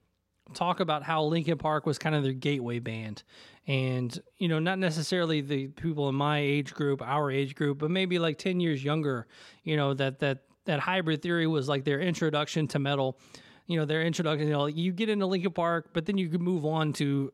talk about how Linkin Park was kind of their gateway band and you know not necessarily the people in my age group our age group but maybe like ten years younger you know that that that Hybrid Theory was like their introduction to metal you know they're introducing you know, you get into linkin park but then you could move on to